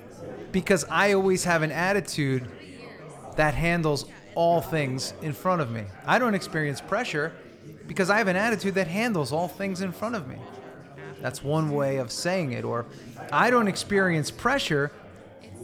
because I always have an attitude that handles all things in front of me. I don't experience pressure because I have an attitude that handles all things in front of me. That's one way of saying it. Or, I don't experience pressure